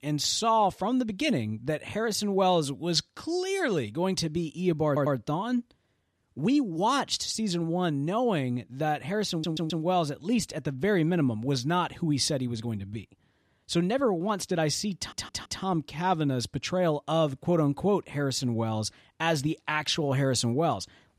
and saw from the beginning that harrison wells was clearly going to be iabarthon we watched season one knowing that Harrison Wells, at least at the very minimum, was not who he said he was going to be. So, never once did I see Tom Kavanaugh's portrayal of quote unquote Harrison Wells as the actual Harrison Wells.